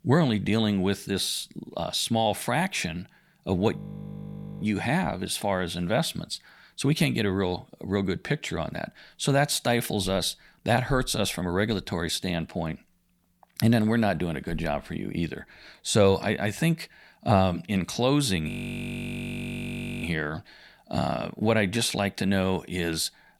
we're only dealing with this uh, small fraction of what you have as far as investments. So we can't get a real a real good picture on that. So that stifles us. That hurts us from a regulatory standpoint. And then we're not doing a good job for you either. So I, I think um, in closing here, uh, what I'd just like to know is, uh,